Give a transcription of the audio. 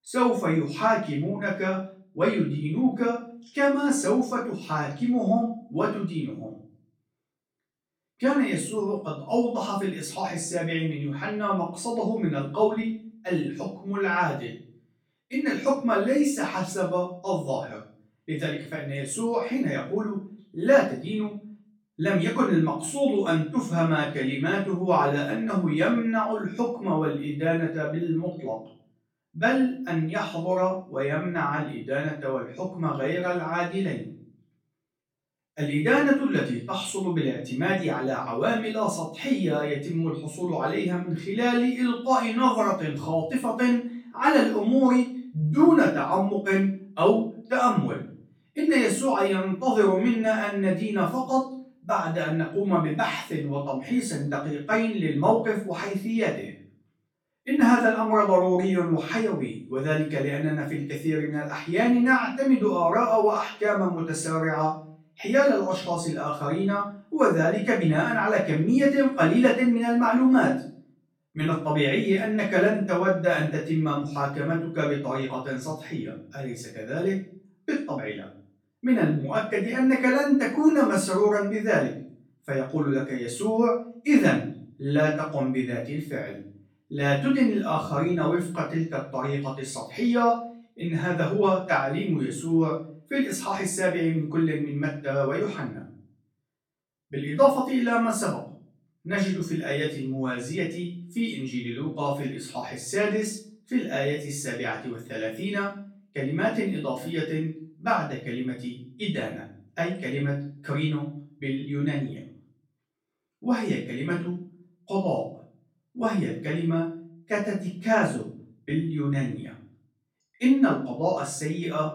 سوف يحاكمونك ويدينوك كما سوف تحاكمهم وتدينهم. كان يسوع قد أوضح في الإصحاح السابع من يوحنا مقصده من القول الحكم العادل، إن الحكم ليس حسب الظاهر، لذلك فإن يسوع حين يقول لا تدينوا لم يكن المقصود أن تفهم كلماته على أنه يمنع الحكم والإدانة بالمطلق. بل ان يحظر ويمنع الادانه والحكم غير العادلين الادانه التي تحصل بالاعتماد على عوامل سطحيه يتم الحصول عليها من خلال القاء نظره خاطفه على الامور دون تعمق او تامل ان يسوع ينتظر منا ان ندين فقط بعد ان نقوم ببحث وتمحيص دقيقين للموقف وحيثيته إن هذا الأمر ضروري وحيوي، وذلك لأننا في الكثير من الأحيان نعتمد آراء وأحكام متسارعة حيال الأشخاص الآخرين، وذلك بناءً على كمية قليلة من المعلومات. من الطبيعي أنك لن تود أن تتم محاكمتك بطريقة سطحية، أليس كذلك؟ بالطبع لا. من المؤكد أنك لن تكون مسرورا بذلك، فيقول لك يسوع: إذا لا تقم بذات الفعل. لا تدن الآخرين وفق تلك الطريقة السطحية إن هذا هو تعليم يسوع في الإصحاح السابع من كل من متى ويوحنا. بالإضافة إلى ما سبق نجد في الآيات الموازية في إنجيل لوقا في الإصحاح السادس في الآيات السابعة والثلاثين كلمات إضافية بعد كلمة إدانة أي كلمة كرينو باليونانية وهي كلمة قضاء وهي الكلمة كاتديكازو باليونانية إن القضاء السيئ